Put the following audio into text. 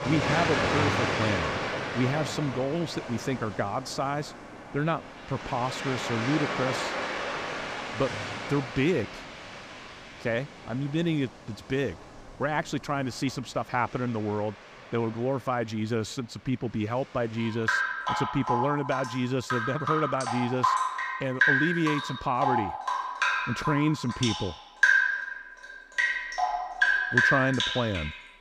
we have a prayerful plan. We have some goals that we think are God-sized. They're not preposterous or ludicrous. But they're big. Okay. I'm admitting it's big. We're actually trying to see some stuff happen in the world that will glorify Jesus and some people be helped by Jesus. And so people learn about Jesus, they've never heard about Jesus and alleviate some poverty and train some people. We're trying to plan. And